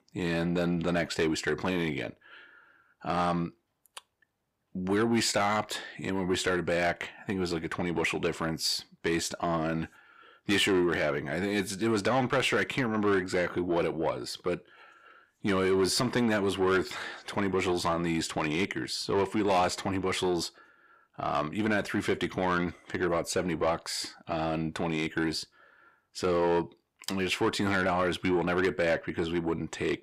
and then the next day we started planting again. Um, where we stopped and when we started back, I think it was like a twenty bushel difference based on the issue we were having. I think it was down pressure. I can't remember exactly what it was, but you know, it was something that was worth twenty bushels on these twenty acres. So if we lost twenty bushels. Um, even at 350 corn, figure about 70 bucks on uh, 20 acres. So, it mean, it's $1,400. We will never get back because we wouldn't